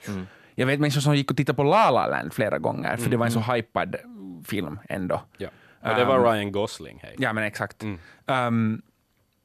Jag vet människor som gick och titta på La La Land flera gånger. Mm. För det var en så mm. hypad film ändå. Ja. – ja, Det var um, Ryan Gosling. – Ja, men exakt. Mm.